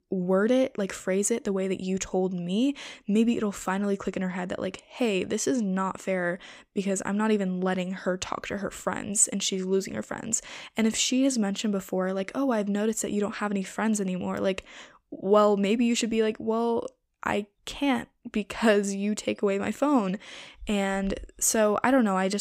word it, like phrase it the way that you told me, maybe it'll finally click in her head that, like, hey, this is not fair because I'm not even letting her talk to her friends and she's losing her friends. And if she has mentioned before, like, oh, I've noticed that you don't have any friends anymore, like, well, maybe you should be like, well, I can't because you take away my phone and so i don't know i